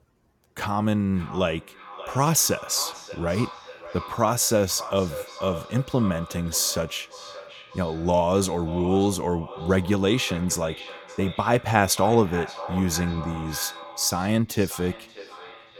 common like process right the process of of implementing such you know laws or rules or regulations like they bypassed all of it using these scientific